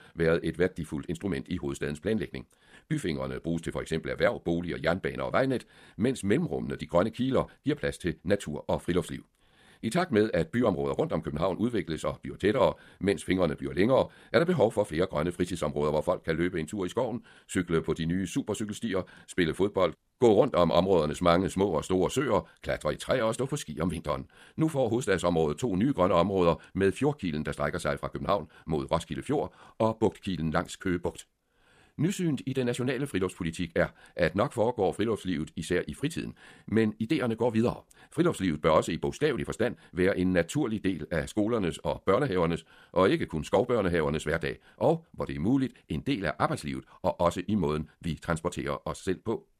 været et værdifuldt instrument i hovedstadens planlægning. Byfingrene bruges til for eksempel erhverv, boliger, jernbaner og vejnet, mens mellemrummene, de grønne kiler, giver plads til natur og friluftsliv. I takt med, at byområder rundt om København udvikles og bliver tættere, mens fingrene bliver længere, er der behov for flere grønne fritidsområder, hvor folk kan løbe en tur i skoven, cykle på de nye supercykelstier, spille fodbold, gå rundt om områdernes mange små og store søer, klatre i træer og stå på ski om vinteren. Nu får hovedstadsområdet to nye grønne områder med fjordkilen, der strækker sig fra København mod Roskilde Fjord og bugtkilen langs Køgebugt. Nysynet i den nationale friluftspolitik er, at nok foregår friluftslivet især i fritiden, men idéerne går videre. Friluftslivet bør også i bogstavelig forstand være en naturlig del af skolernes og børnehavernes og ikke kun skovbørnehavernes hverdag, og hvor det er muligt en del af arbejdslivet og også i måden, vi transporterer os selv på.